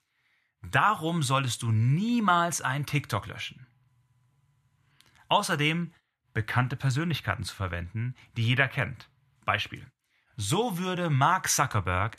darum solltest du niemals einen TikTok löschen. Außerdem bekannte Persönlichkeiten zu verwenden, die jeder kennt. Beispiel. So würde Mark Zuckerberg